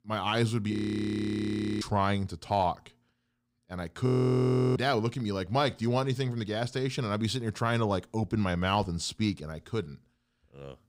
my eyes would be trying to talk. And I couldn't, dad would look at me like, Mike, do you want anything from the gas station? And I'd be sitting here trying to like open my mouth and speak. And I couldn't, Ugh.